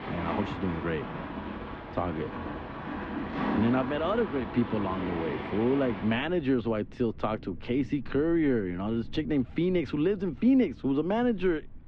and I hope she's doing great. It's all good. And then I've met other great people along the way. fool. like managers who I still talk to, Casey Courier. You know this chick named Phoenix who lives in Phoenix who's a manager